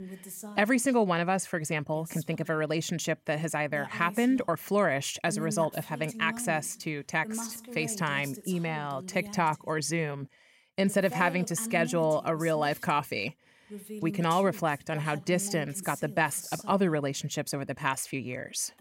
Every single one of us, for example, can think of a relationship that has either happened or flourished as a result of having access to text, FaceTime, email, TikTok, or Zoom, instead of having to schedule a real life coffee. We can all reflect on how distance got the best of other relationships over the past few years.